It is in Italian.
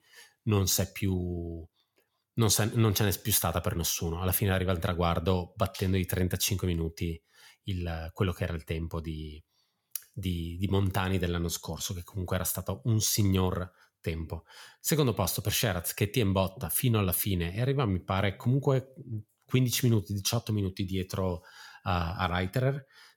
non, più, non, non ce n'è più stata per nessuno. Alla fine arriva al traguardo battendo di 35 minuti il, quello che era il tempo di... Di, di Montani dell'anno scorso che comunque era stato un signor tempo. Secondo posto per Scherz che ti botta fino alla fine e arriva mi pare comunque 15 minuti 18 minuti dietro uh, a Reiterer.